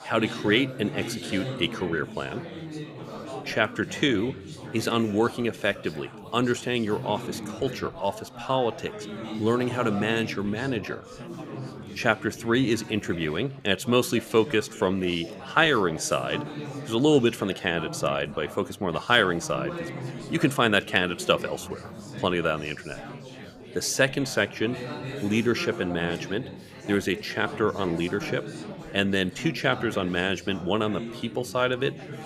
how to create and execute a career plan. Chapter two is on working effectively, understanding your office culture, office politics. Learning how to manage your manager. Chapter three is interviewing, and it's mostly focused from the hiring side. There's a little bit from the candidate side, but I focus more on the hiring side because you can find that candidate stuff elsewhere. Plenty of that on the internet. The second section, leadership and management, there's a chapter on leadership and then two chapters on management, one on the people side of it